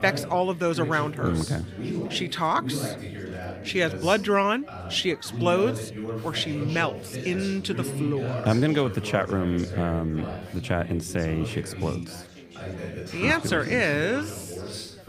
all of those around her. Mm, okay. She talks. She has blood drawn, she explodes or she melts into the floor i'm gonna go with the chat room um, the chat and say she explodes the you answer is